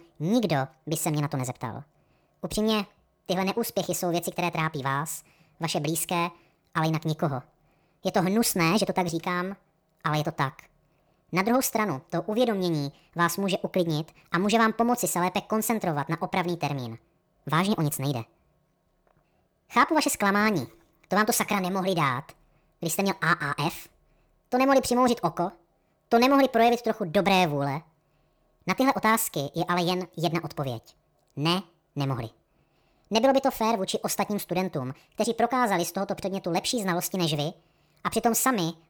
nikdo by se mě na to nezeptal. Upřímně, tyhle neúspěchy jsou věci, které trápí vás, vaše blízké, ale jinak nikoho. Je to hnusné, že to tak říkám, ale je to tak. Na druhou stranu, to uvědomění vás může uklidnit a může vám pomoci se lépe koncentrovat na opravný termín. Vážně o nic nejde. Chápu vaše zklamání. To vám to sakra nemohli dát, když jste měl AAF? To nemohli přimouřit oko? To nemohli projevit trochu dobré vůle? Na tyhle otázky je ale jen jedna odpověď. Ne, nemohli. Nebylo by to fér vůči ostatním studentům kteří prokázali z tohoto předmětu lepší znalosti než vy a přitom sami